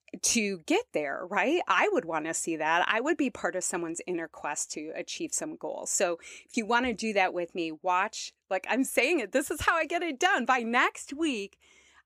To get there, right? I would want to see that. I would be part of someone's inner quest to achieve some goals. So, if you want to do that with me, watch. Like I'm saying it, this is how I get it done. By next week,